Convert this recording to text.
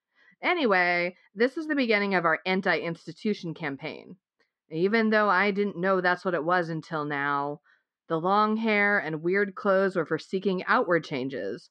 Anyway, this is the beginning of our anti institution campaign. Even though I didn't know that's what it was until now, the long hair and weird clothes were for seeking outward changes.